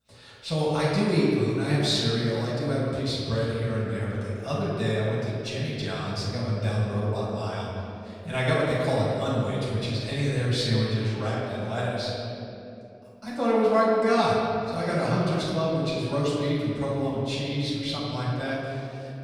So I do eat gluten. I have cereal. I do have a piece of bread here and there. But the other day I went to Jimmy John's. They got one down the road, about a mile, and I got what they call an unwedge, which is any of their sandwiches wrapped in lettuce. I thought it was right with God. So I got a Hunter's Club, which is roast beef and provolone cheese or something like that.